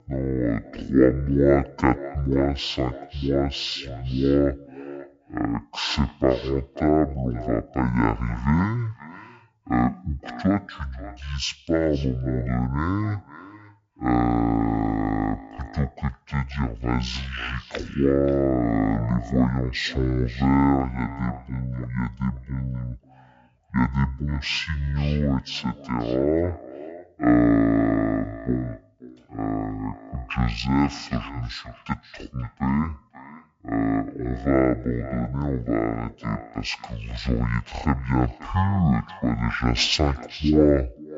trois mois, quatre mois, cinq mois, six mois euh, que ce pas rentable, on va pas y arriver. Euh, ou que toi, tu ne te dises pas à un moment donné. Euh, plutôt que de te dire vas-y j'y crois euh, les voyants sont en vert il y a des bons il y a des bons il y a des bons signaux etc euh, bon euh, écoute Joseph je me suis peut-être trompé euh, on va abandonner on va arrêter parce que vous auriez très bien pu tu vois déjà cinq mois